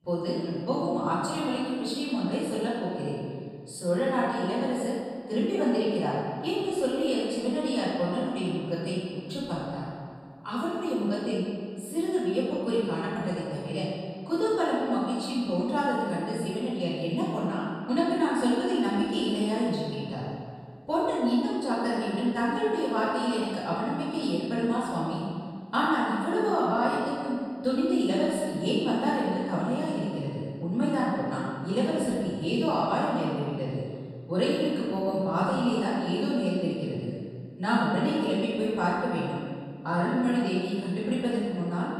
ரொம்பவும் ஆச்சரியமளிக்கும் விஷயம் ஒன்றை சொல்லப்போகிறேன் சோழ நாட்டு இளவரசர் திரும்பி வந்திருக்கிறார் என்று சொல்லிய சிவனடியார் பொன்னனுடைய முகத்தை உற்று பார்த்தார் அவனுடைய முகத்தில் சிறிது வியப்புக்குறி காணப்பட்டதை தவிர குதூகலமும் மகிழ்ச்சியும் தோன்றாதது கண்டு சிவனடியார் என்ன பொன்னா உனக்கு நான் சொல்வதில் நம்பிக்கை இல்லையா என்று கேட்டார் பொன்னன் இன்னும் ஜாக்கிரதையுடன் தங்களுடைய வார்த்தையில் எனக்கு அவநம்பிக்கை ஏற்படுமா சுவாமி ஆனால் இவ்வளவு அபாயத்துக்கும் துணிந்த இளவரசர் ஏன் வந்தார் என்று கவலையாயிருக்கிறது உண்மைதான் பொன்னா இளவரசருக்கு ஏதோ அபாயம் நேர்ந்துவிட்டது உறையூருக்கு போகும் பாதையிலே தான் ஏதோ நேர்ந்திருக்கிறது நாம் உடனே கிளம்பி போய் பார்க்க வேண்டும் அருள்மொழி தேவியை கண்டுபிடிப்பதற்கு முன்னால்